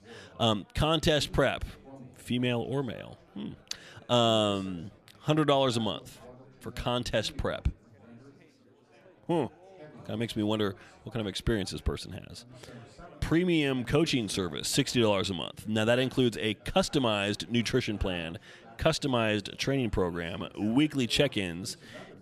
contest prep, female or male, hmm. um, hundred dollars a month for contest prep. Hmm. Huh. Kind of makes me wonder what kind of experience this person has. Premium coaching service, $60 a month. Now, that includes a customized nutrition plan, customized training program, weekly check ins,